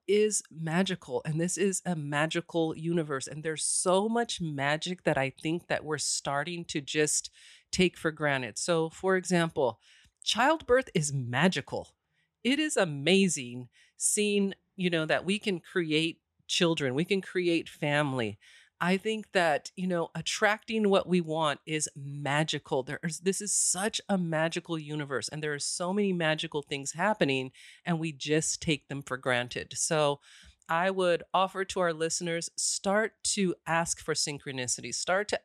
is magical and this is a magical universe and there's so much magic that I think that we're starting to just take for granted. So, for example, childbirth is magical. It is amazing seeing, you know, that we can create children, we can create family. I think that, you know, attracting what we want is magical. There is this is such a magical universe and there are so many magical things happening and we just take them for granted. So, I would offer to our listeners start to ask for synchronicity, start to